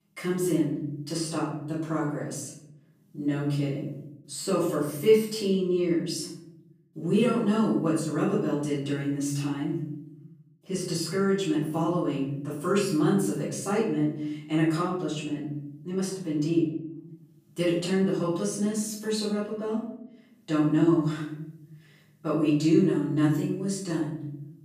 comes in to stop the progress. No kidding. So for 15 years, we don't know what Zerubbabel did during this time. His discouragement following the first months of excitement and accomplishment. They must have been deep. Did it turn to hopelessness for Zerubbabel? Don't know. But we do know nothing was done